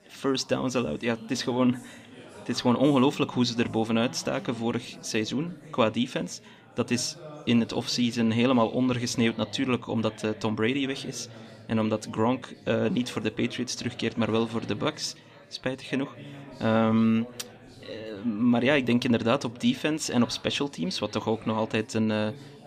first downs allowed. Ja, het is gewoon, gewoon ongelooflijk hoe ze er bovenuit staken vorig seizoen qua defense. Dat is in het offseason helemaal ondergesneeuwd, natuurlijk omdat uh, Tom Brady weg is. En omdat Gronk uh, niet voor de Patriots terugkeert, maar wel voor de Bucks, spijtig genoeg. Um, uh, maar ja, ik denk inderdaad op defense en op special teams, wat toch ook nog altijd een,